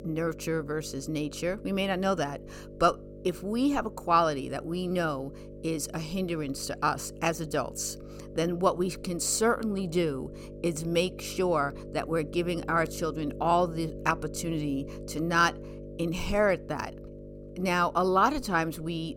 nurture versus nature. We may not know that, but if we have a quality that we know is a hindrance to us as adults, then what we can certainly do is make sure that we're giving our children all the opportunity to not inherit that. Now, a lot of times we